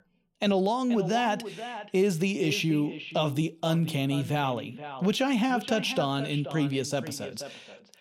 And along with that is the issue of the Uncanny Valley, which I have touched on in previous episodes.